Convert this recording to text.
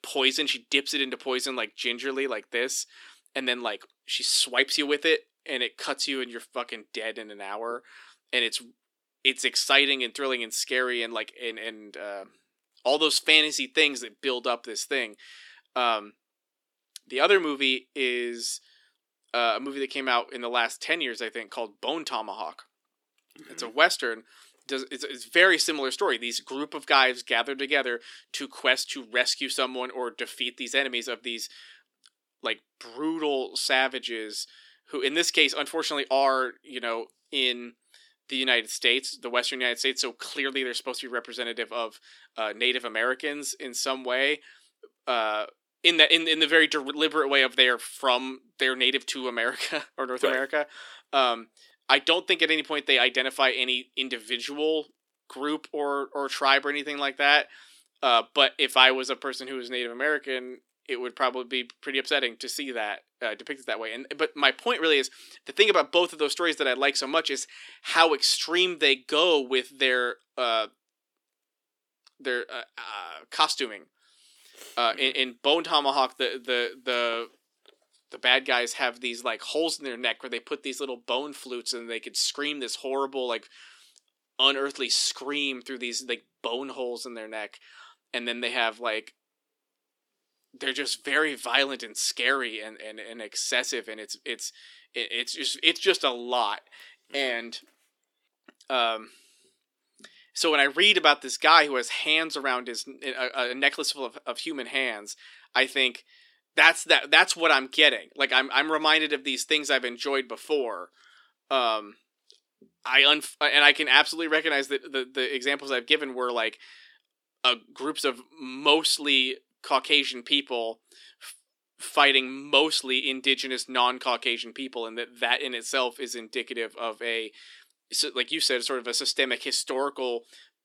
poison she dips it into poison like gingerly like this and then like she swipes you with it and it cuts you and you're fucking dead in an hour and it's it's exciting and thrilling and scary and like and and uh, all those fantasy things that build up this thing um the other movie is a movie that came out in the last 10 years i think called bone tomahawk mm-hmm. it's a western does, it's, it's very similar story. These group of guys gathered together to quest to rescue someone or defeat these enemies of these like brutal savages who in this case, unfortunately are, you know, in the United States, the Western United States. So clearly they're supposed to be representative of uh, Native Americans in some way uh, in the, in in the very deliberate way of are from their native to America or North right. America. And, um, I don't think at any point they identify any individual group or or tribe or anything like that. Uh, but if I was a person who was Native American, it would probably be pretty upsetting to see that uh, depicted that way. And but my point really is the thing about both of those stories that I like so much is how extreme they go with their uh, their uh, uh, costuming uh, mm-hmm. in, in Bone Tomahawk. The the the the bad guys have these like holes in their neck where they put these little bone flutes and they could scream this horrible like unearthly scream through these like bone holes in their neck and then they have like they're just very violent and scary and and, and excessive and it's it's it's just it's just a lot mm-hmm. and um so when i read about this guy who has hands around his a, a necklace full of, of human hands i think that's that that's what I'm getting. like'm I'm, I'm reminded of these things I've enjoyed before um, I un- and I can absolutely recognize that the, the examples I've given were like uh, groups of mostly Caucasian people f- fighting mostly indigenous non-caucasian people and that that in itself is indicative of a so, like you said sort of a systemic historical